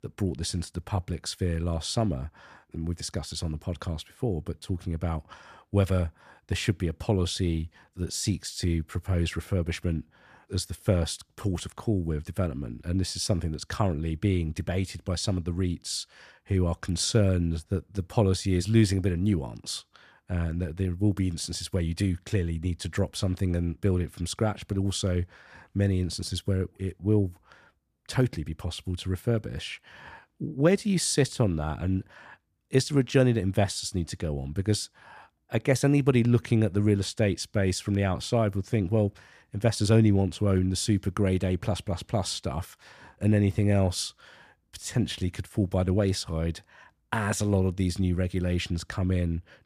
brought this into the public sphere last summer. And we've discussed this on the podcast before, but talking about whether there should be a policy that seeks to propose refurbishment as the first port of call with development. And this is something that's currently being debated by some of the REITs who are concerned that the policy is losing a bit of nuance. And that there will be instances where you do clearly need to drop something and build it from scratch, but also many instances where it will totally be possible to refurbish. Where do you sit on that, and Is there a journey that investors need to go on because I guess anybody looking at the real estate space from the outside would think, well, investors only want to own the super grade a plus plus plus stuff, and anything else potentially could fall by the wayside as a lot of these new regulations come in.